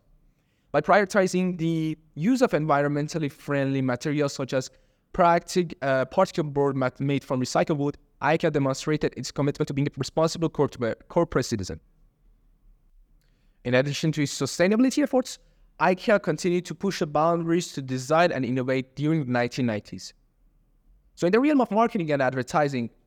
By prioritizing the use of environmentally friendly materials such as practical particle board made from recycled wood IKEA demonstrated its commitment to being a responsible corp- corporate citizen. In addition to its sustainability efforts, IKEA continued to push the boundaries to design and innovate during the 1990s. So, in the realm of marketing and advertising,